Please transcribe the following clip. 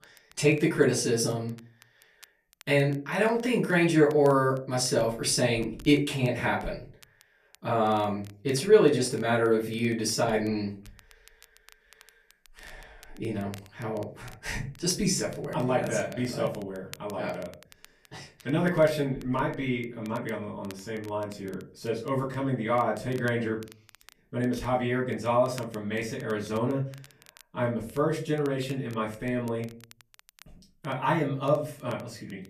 Take the criticism. And I don't think Granger or myself are saying it can't happen. Um, it's really just a matter of you deciding, you know, how, just be self aware. I like That's that. A, be self aware. I like yeah. that. Another question might be it might be on the, on the same lines here. It says overcoming the odds. Hey Granger, my name is Javier Gonzalez. I'm from Mesa, Arizona. I'm a first generation in my family. Uh, I am of uh, excuse me.